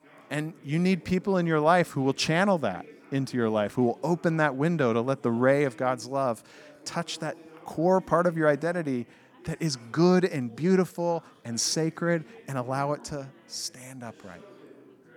And you need people in your life who will channel that into your life, who will open that window to let the ray of God's love touch that core part of your identity that is good and beautiful and sacred and allow it to stand upright.